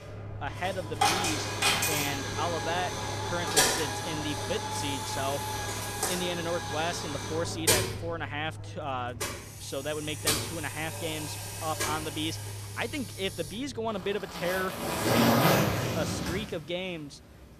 Ahead of the Bees, and all of that currently sits in the fifth seed. So, Indiana Northwest in the fourth seed at four and a half. To, uh, so, that would make them two and a half games up on the Bees. I think if the Bees go on a bit of a tear and win a streak of games